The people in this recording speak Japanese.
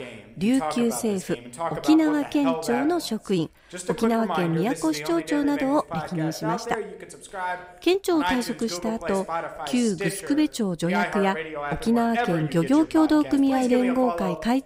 琉球政府沖縄県庁の職員沖縄県宮古市町長庁などを歴任しました県庁を退職した後旧グスクベ町助役や沖縄県漁業協同組合連合会会